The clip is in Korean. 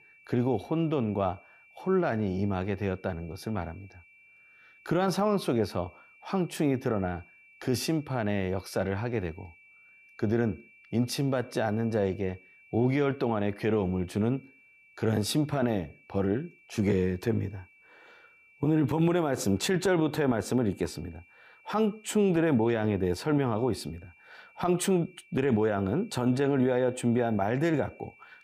그리고 혼돈과 혼란이 임하게 되었다는 것을 말합니다. 그러한 상황 속에서 황충이 드러나 그 심판의 역사를 하게 되고, 그들은 인침받지 않는 자에게 5개월 동안의 괴로움을 주는 그러한 심판의 벌을 주게 됩니다. 오늘 본문의 말씀 7절부터의 말씀을 읽겠습니다. 황충들의 모양에 대해 설명하고 있습니다. 황충들의 모양은 전쟁을 위하여 준비한 말들 같고